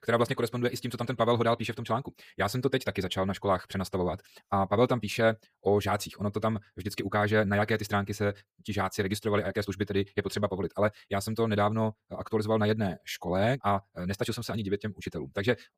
která vlastně koresponduje i s tím, co tam ten Pavel Hodál píše v tom článku. Já jsem to teď taky začal na školách přenastavovat a Pavel tam píše o žácích. Ono to tam vždycky ukáže, na jaké ty stránky se ti žáci registrovali a jaké služby tedy je potřeba povolit. Ale já jsem to nedávno aktualizoval na jedné škole a nestačil jsem se ani divit těm učitelům. Takže